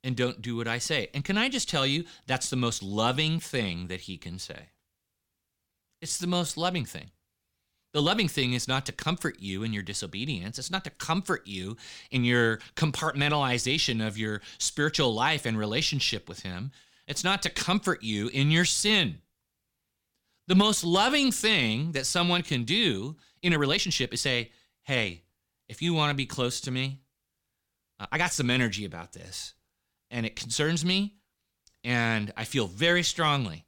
and don't do what I say? And can I just tell you that's the most loving thing that he can say? It's the most loving thing. The loving thing is not to comfort you in your disobedience, it's not to comfort you in your compartmentalization of your spiritual life and relationship with him, it's not to comfort you in your sin. The most loving thing that someone can do in a relationship is say, hey, if you want to be close to me, uh, I got some energy about this and it concerns me and I feel very strongly.